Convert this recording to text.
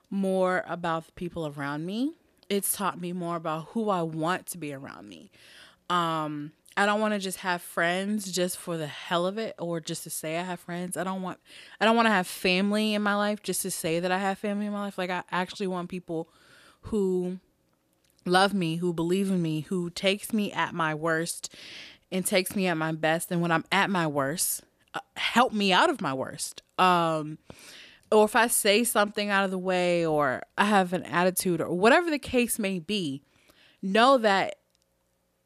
more about the people around me. It's taught me more about who I want to be around me. Um i don't want to just have friends just for the hell of it or just to say i have friends i don't want i don't want to have family in my life just to say that i have family in my life like i actually want people who love me who believe in me who takes me at my worst and takes me at my best and when i'm at my worst help me out of my worst um, or if i say something out of the way or i have an attitude or whatever the case may be know that